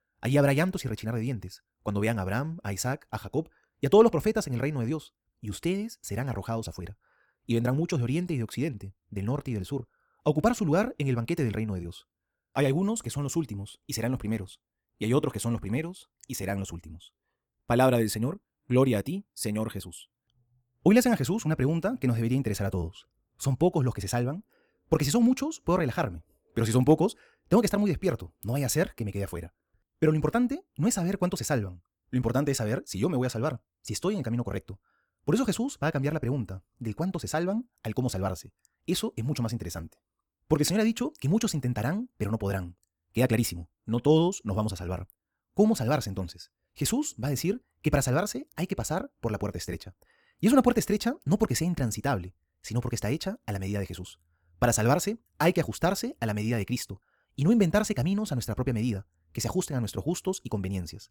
Allí habrá llantos y rechinar de dientes, cuando vean a Abraham, a Isaac, a Jacob, y a todos los profetas en el reino de Dios, y ustedes serán arrojados afuera, y vendrán muchos de oriente y de occidente, del norte y del sur, a ocupar su lugar en el banquete del reino de Dios. Hay algunos que son los últimos y serán los primeros, y hay otros que son los primeros y serán los últimos. Palabra del Señor, Gloria a ti, Señor Jesús. Hoy le hacen a Jesús una pregunta que nos debería interesar a todos. ¿Son pocos los que se salvan? Porque si son muchos, puedo relajarme. Pero si son pocos, tengo que estar muy despierto. No hay hacer que me quede afuera. Pero lo importante no es saber cuántos se salvan. Lo importante es saber si yo me voy a salvar, si estoy en el camino correcto. Por eso Jesús va a cambiar la pregunta del cuántos se salvan al cómo salvarse. Eso es mucho más interesante. Porque el Señor ha dicho que muchos intentarán, pero no podrán. Queda clarísimo, no todos nos vamos a salvar. ¿Cómo salvarse entonces? Jesús va a decir que para salvarse hay que pasar por la puerta estrecha. Y es una puerta estrecha no porque sea intransitable, sino porque está hecha a la medida de Jesús. Para salvarse hay que ajustarse a la medida de Cristo y no inventarse caminos a nuestra propia medida que se ajusten a nuestros gustos y conveniencias.